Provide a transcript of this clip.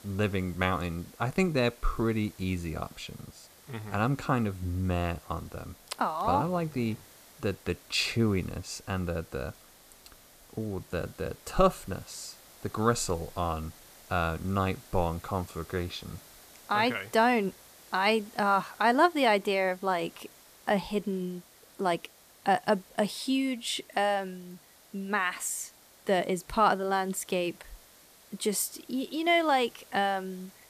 living mountain. I think they're pretty easy options, mm-hmm. and I'm kind of meh on them. Oh, but I like the. The, the chewiness and the the oh, the the toughness the gristle on uh, nightborn Conflagration. Okay. I don't. I uh, I love the idea of like a hidden, like a a, a huge um, mass that is part of the landscape. Just you, you know, like, um,